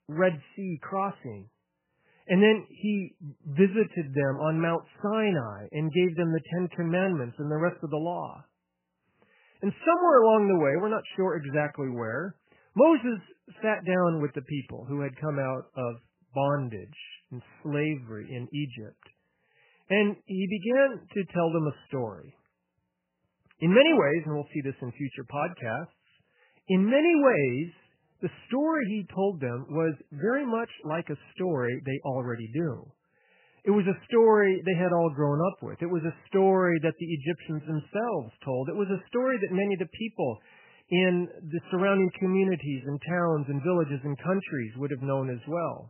Red Sea crossing. And then he visited them on Mount Sinai and gave them the 10 commandments and the rest of the law. And somewhere along the way, we're not sure exactly where, Moses sat down with the people who had come out of bondage and slavery in Egypt. And he began to tell them a story. In many ways, and we'll see this in future podcasts, in many ways, the story he told them was very much like a story they already knew. It was a story they had all grown up with. It was a story that the Egyptians themselves told. It was a story that many of the people in the surrounding communities and towns and villages and countries would have known as well.